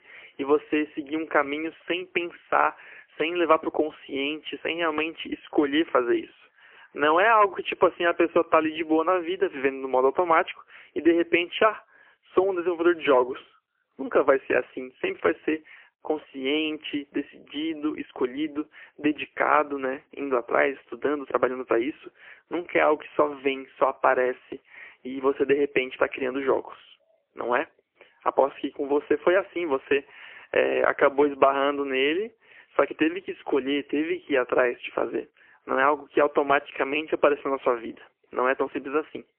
e você seguiu um caminho sem pensar, sem levar pro consciente, sem realmente escolher fazer isso. Não é algo que, tipo assim, a pessoa tá ali de boa na vida, vivendo no modo automático e de repente, ah. Sou um desenvolvedor de jogos. Nunca vai ser assim. Sempre vai ser consciente, decidido, escolhido, dedicado, né? Indo atrás, estudando, trabalhando para isso. Nunca é algo que só vem, só aparece e você de repente tá criando jogos. Não é? Aposto que com você foi assim. Você é, acabou esbarrando nele. Só que teve que escolher, teve que ir atrás de fazer. Não é algo que automaticamente aparece na sua vida. Não é tão simples assim.